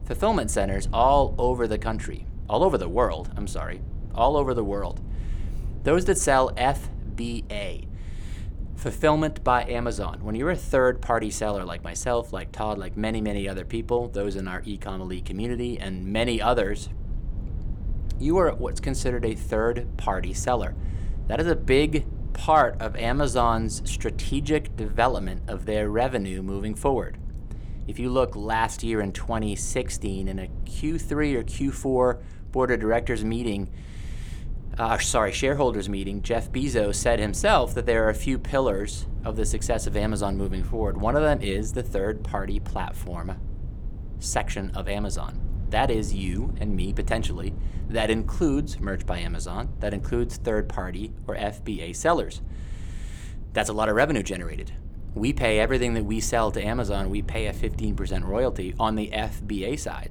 fulfillment centers all over the country, all over the world. I'm sorry, all over the world. Those that sell FBA, fulfillment by Amazon. When you're a third party seller like myself, like Todd, like many, many other people, those in our econ elite community, and many others, you are what's considered a third party seller. That is a big, Part of Amazon's strategic development of their revenue moving forward. If you look last year in 2016, in a Q3 or Q4 board of directors meeting, uh, sorry, shareholders meeting, Jeff Bezos said himself that there are a few pillars of the success of Amazon moving forward. One of them is the third party platform section of Amazon. That is you and me potentially. That includes merch by Amazon. That includes third party or FBA sellers. That's a lot of revenue generated. We pay everything that we sell to Amazon, we pay a 15% royalty on the FBA